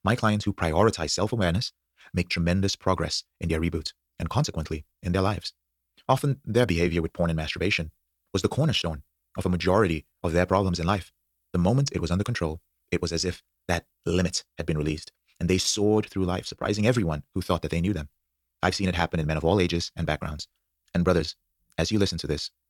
my clients who prioritize self-awareness make tremendous progress in their reboots. And consequently, in their lives. Often, their behavior with porn and masturbation was the cornerstone of a majority of their problems in life. The moment it was under control, it was as if that limit had been released, and they soared through life, surprising everyone who thought that they knew them. I've seen it happen in men of all ages and backgrounds and brothers. As you listen to this,